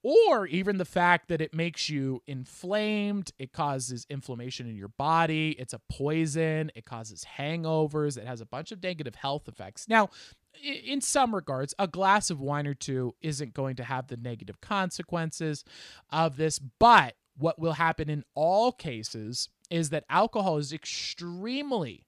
or even the fact that it makes you inflamed. It causes inflammation in your body. It's a poison. It causes hangovers. It has a bunch of negative health effects. Now, in some regards a glass of wine or two isn't going to have the negative consequences of this but what will happen in all cases is that alcohol is extremely